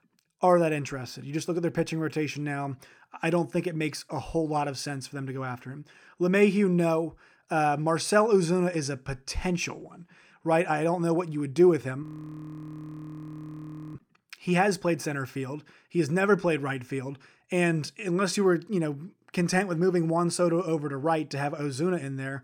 are that interested. You just look at their pitching rotation now, I don't think it makes a whole lot of sense for them to go after him. LeMahieu, no. Uh, Marcel Ozuna is a potential one, right? I don't know what you would do with him. He has played center field. He has never played right field. And unless you were, you know, content with moving Juan Soto over to right to have Ozuna in there,